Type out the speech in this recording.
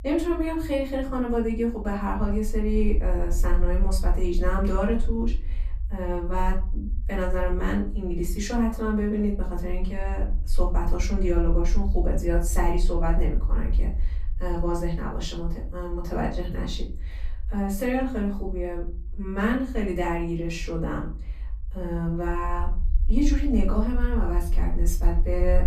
نمیتونم بگم خیلی خیلی خانوادگیه خب به هر حال یه سری صحنه‌های مثبت هیجنه هم داره توش و به نظر من انگلیسی رو حتما ببینید به خاطر اینکه صحبتاشون دیالوگاشون خوبه زیاد سری صحبت نمیکنن که واضح نباشه متوجه نشید سریال خیلی خوبیه من خیلی درگیرش شدم و یه جوری نگاه منم عوض کرد نسبت به